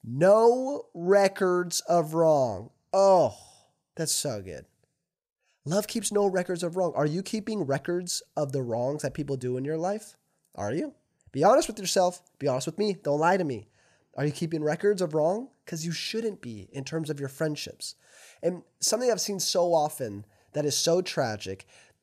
no records of wrong. Oh, that's so good. Love keeps no records of wrong. Are you keeping records of the wrongs that people do in your life? Are you? Be honest with yourself. Be honest with me. Don't lie to me. Are you keeping records of wrong? Because you shouldn't be in terms of your friendships. And something I've seen so often that is so tragic